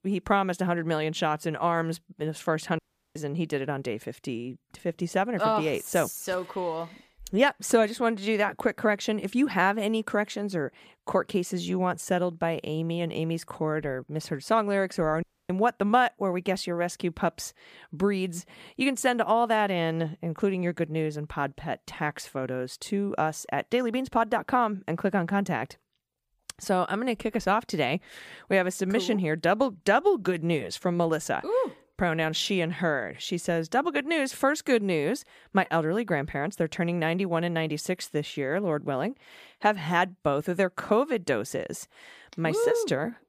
he promised 100 million shots in arms in his first 100 days and he did it on day 50 to 57 or 58 oh, so so cool yep yeah, so i just wanted to do that quick correction if you have any corrections or court cases you want settled by amy and amy's court or misheard song lyrics or our game what the mutt where we guess your rescue pups breeds you can send all that in including your good news and pod pet tax photos to us at dailybeanspod.com and click on contact so i'm going to kick us off today. we have a submission cool. here. double, double good news from melissa. Ooh. pronouns she and her. she says double good news. first good news. my elderly grandparents, they're turning 91 and 96 this year, lord willing, have had both of their covid doses. my Ooh. sister,